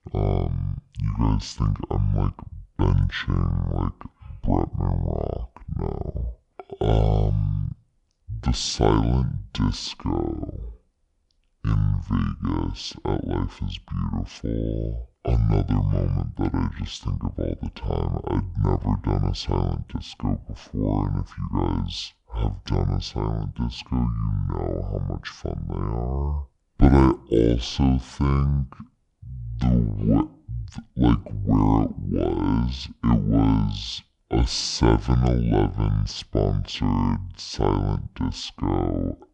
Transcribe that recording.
Um, you guys think I'm like benching like Bretman Rock? No. Um, the silent disco in vegas at life is beautiful another moment that i just think of all the time i'd never done a silent disco before and if you guys have done a silent disco you know how much fun they are but i also think the w- th- like where it was it was a 7-eleven sponsored silent disco